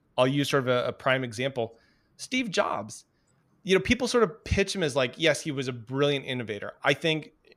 I'll use sort of a, a prime example Steve Jobs. You know, people sort of pitch him as like, yes, he was a brilliant innovator. I think,